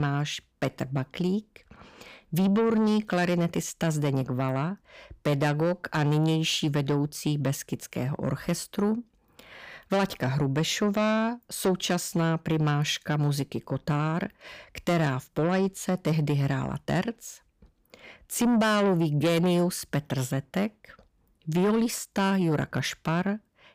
Petr Baklík, výborný klarinetista Zdeněk Vala, pedagog a nynější vedoucí Beskidského orchestru, Vlaďka Hrubešová, současná primáška muziky Kotár, která v Polajice tehdy hrála terc, cymbálový génius Petr Zetek, violista Jura Kašpar,